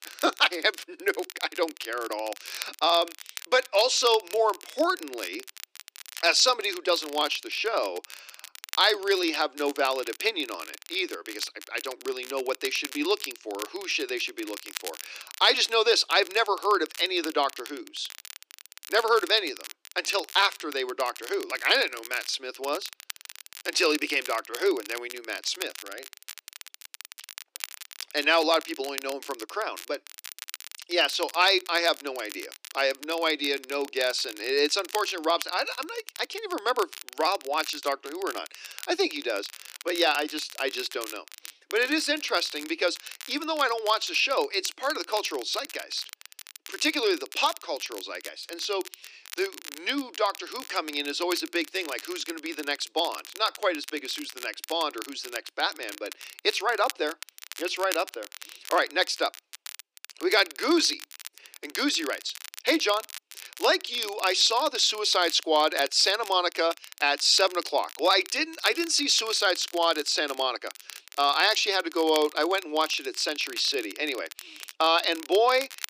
i have no i don't care at all um but also more importantly as somebody who doesn't watch the show I really have no valid opinion on it either because I, I don't really know what they should be looking for or who should they should be looking for. I just know this I've never heard of any of the Doctor Who's. Never heard of any of them until after they were Doctor Who. Like, I didn't know who Matt Smith was until he became Doctor Who, and then we knew Matt Smith, right? And now a lot of people only know him from the crown. But yeah, so I I have no idea. I have no idea, no guess and it's unfortunate Robs I am not I can't even remember if Rob watches Doctor Who or not. I think he does, but yeah, I just I just don't know. But it is interesting because even though I don't watch the show, it's part of the cultural zeitgeist. Particularly the pop cultural zeitgeist. And so the new Doctor Who coming in is always a big thing like who's going to be the next Bond. Not quite as big as who's the next Bond or who's the next Batman, but it's right up there. It's right up there. All right, next up we got Goozie. and Goosey writes, "Hey John, like you, I saw the Suicide Squad at Santa Monica at seven o'clock. Well, I didn't. I didn't see Suicide Squad at Santa Monica. Uh, I actually had to go out. I went and watched it at Century City. Anyway, uh, and boy,